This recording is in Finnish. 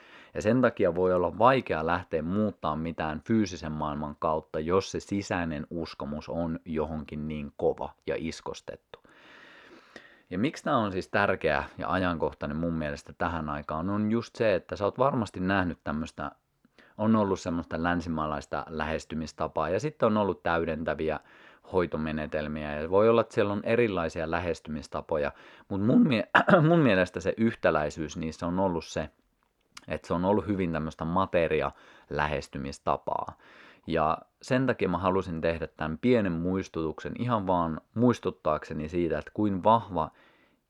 Ja sen takia voi olla vaikea lähteä muuttaa mitään fyysisen maailman kautta, jos se sisäinen uskomus on johonkin niin kova ja iskostettu. Ja miksi tämä on siis tärkeä ja ajankohtainen mun mielestä tähän aikaan, on just se, että sä oot varmasti nähnyt tämmöistä, on ollut semmoista länsimaalaista lähestymistapaa, ja sitten on ollut täydentäviä hoitomenetelmiä, ja voi olla, että siellä on erilaisia lähestymistapoja, mutta mun, mie- mun mielestä se yhtäläisyys niissä on ollut se, että se on ollut hyvin tämmöistä materia-lähestymistapaa. Ja sen takia mä halusin tehdä tämän pienen muistutuksen ihan vaan muistuttaakseni siitä, että kuin vahva